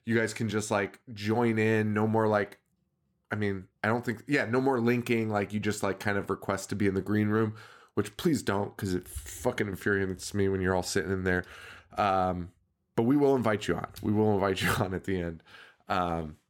You guys can just like join in no more like I mean, I don't think yeah, no more linking like you just like kind of request to be in the green room, which please don't cuz it fucking infuriates me when you're all sitting in there. Um but we will invite you on. We will invite you on at the end. Um